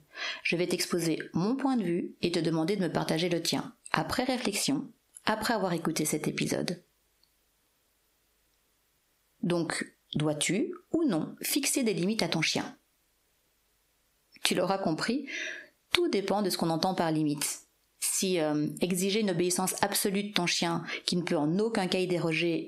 Je vais t'exposer mon point de vue et te demander de me partager le tien, après réflexion, après avoir écouté cet épisode. Donc, dois-tu ou non fixer des limites à ton chien Tu l'auras compris. Tout dépend de ce qu'on entend par limite. Si euh, exiger une obéissance absolue de ton chien, qui ne peut en aucun cas y déroger,